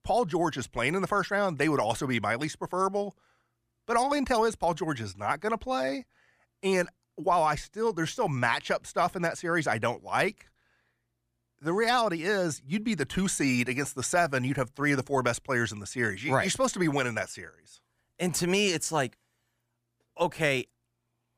Paul George is playing in the first round, they would also be my least preferable. But all intel is Paul George is not going to play, and while I still there's still matchup stuff in that series I don't like. The reality is you'd be the two seed against the seven. You'd have three of the four best players in the series. You, right. You're supposed to be winning that series. And to me, it's like, okay.